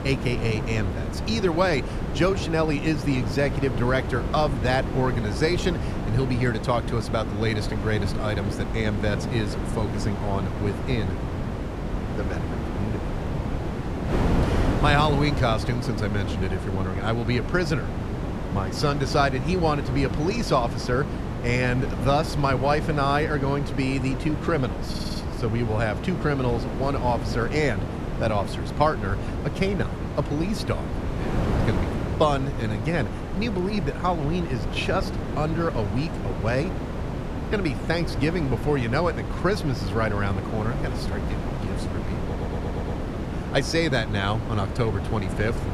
AKA AMVETS? Either way, Joe Schinelli is the executive director of that organization, and he'll be here to talk to us about the latest and greatest items that AMVETS is focusing on within the veteran community. My Halloween costume, since I mentioned it, if you're wondering, I will be a prisoner. My son decided he wanted to be a police officer. And thus, my wife and I are going to be the two criminals. So, we will have two criminals, one officer, and that officer's partner, a canine, a police dog. Yeah, it's going to be fun. And again, can you believe that Halloween is just under a week away? It's going to be Thanksgiving before you know it, and then Christmas is right around the corner. I got to start getting gifts for people. I say that now on October 25th,